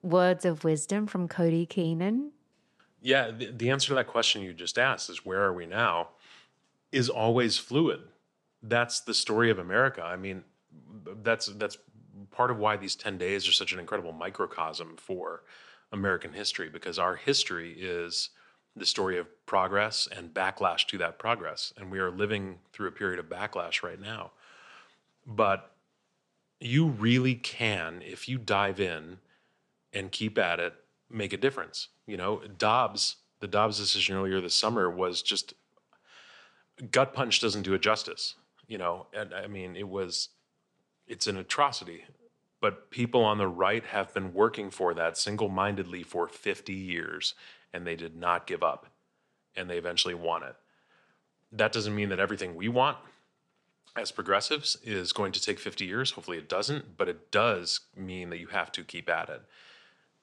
words of wisdom from Cody Keenan? Yeah, the answer to that question you just asked is where are we now? Is always fluid. That's the story of America. I mean, that's, that's part of why these 10 days are such an incredible microcosm for American history because our history is the story of progress and backlash to that progress. And we are living through a period of backlash right now. But you really can, if you dive in and keep at it, make a difference. You know, Dobbs, the Dobbs decision earlier this summer was just gut punch doesn't do it justice. You know, and I mean, it was, it's an atrocity. But people on the right have been working for that single mindedly for 50 years, and they did not give up, and they eventually won it. That doesn't mean that everything we want, as progressives it is going to take 50 years. Hopefully it doesn't, but it does mean that you have to keep at it.